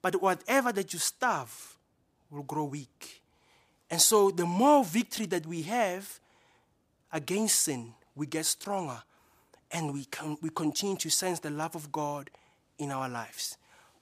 but whatever that you starve will grow weak and so the more victory that we have against sin we get stronger and we can we continue to sense the love of god in our lives